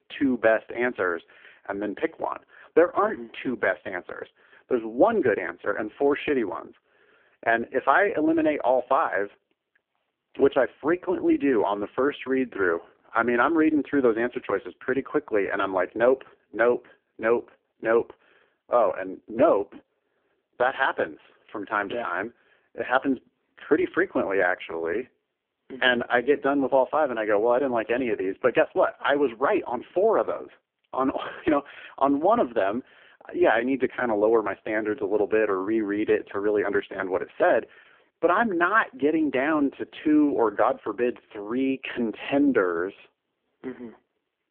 two best answers and then pick one. There aren't mm-hmm. two best answers. There's one good answer and four shitty ones. And if I eliminate all five, which I frequently do on the first read through, I mean I'm reading through those answer choices pretty quickly and I'm like, nope, nope, nope, nope oh and nope that happens from time to yeah. time it happens pretty frequently actually mm-hmm. and i get done with all five and i go well i didn't like any of these but guess what i was right on four of those on you know on one of them yeah i need to kind of lower my standards a little bit or reread it to really understand what it said but i'm not getting down to two or god forbid three contenders mm-hmm.